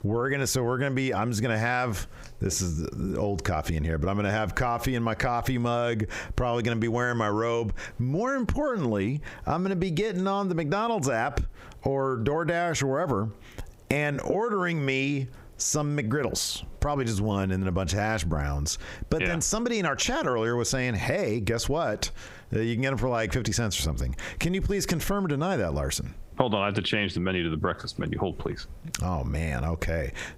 we're gonna. So we're gonna be. I'm just gonna have. This is old coffee in here, but I'm going to have coffee in my coffee mug. Probably going to be wearing my robe. More importantly, I'm going to be getting on the McDonald's app or DoorDash or wherever and ordering me some McGriddles, probably just one and then a bunch of hash browns. But yeah. then somebody in our chat earlier was saying, hey, guess what? You can get them for like 50 cents or something. Can you please confirm or deny that, Larson? Hold on. I have to change the menu to the breakfast menu. Hold, please. Oh man, okay.